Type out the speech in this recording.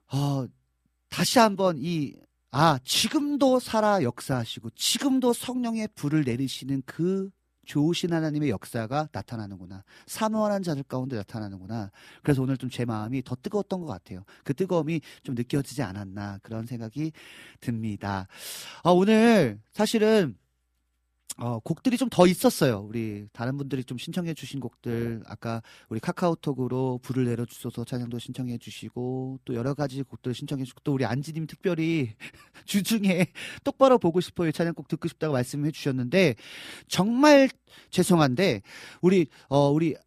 어 다시 한번 이아 지금도 살아 역사하시고 지금도 성령의 불을 내리시는 그 좋으신 하나님의 역사가 나타나는구나 산월한 자들 가운데 나타나는구나 그래서 오늘 좀제 마음이 더 뜨거웠던 것 같아요 그 뜨거움이 좀 느껴지지 않았나 그런 생각이 듭니다 아 오늘 사실은 어, 곡들이 좀더 있었어요. 우리 다른 분들이 좀 신청해 주신 곡들, 아까 우리 카카오톡으로 불을 내려주셔서 찬양도 신청해 주시고 또 여러 가지 곡들 신청해 주시고 또 우리 안지님 특별히 주중에 똑바로 보고 싶어요, 찬양꼭 듣고 싶다고 말씀해 주셨는데 정말 죄송한데 우리 어, 우리